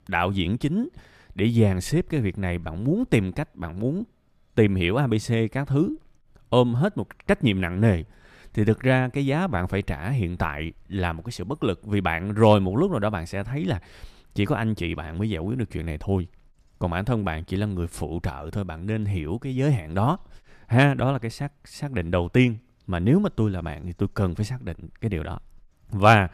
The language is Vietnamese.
đạo diễn chính để dàn xếp cái việc này bạn muốn tìm cách bạn muốn tìm hiểu ABC các thứ ôm hết một trách nhiệm nặng nề thì thực ra cái giá bạn phải trả hiện tại là một cái sự bất lực vì bạn rồi một lúc nào đó bạn sẽ thấy là chỉ có anh chị bạn mới giải quyết được chuyện này thôi còn bản thân bạn chỉ là người phụ trợ thôi bạn nên hiểu cái giới hạn đó ha đó là cái xác xác định đầu tiên mà nếu mà tôi là bạn thì tôi cần phải xác định cái điều đó và